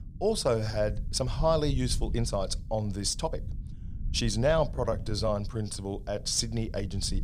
also had some highly useful insights on this topic. She's now product design principal at Sydney agency